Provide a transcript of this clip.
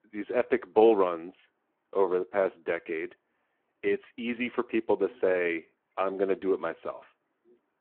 these epic bull runs over the past decade, it's easy for people to say, I'm going to do it myself.